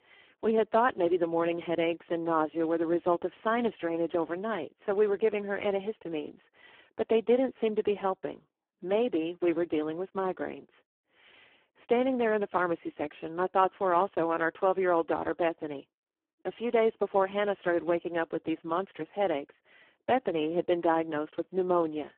We had thought maybe the morning headaches and nausea were the result of sinus drainage overnight, so we were giving her antihistamines, but they didn't seem to be helping. Maybe we were dealing with migraines. Standing there in the pharmacy section, my thoughts were also on our 12 year old daughter Bethany. A few days before Hannah started waking up with these monstrous headaches, Bethany had been diagnosed with pneumonia.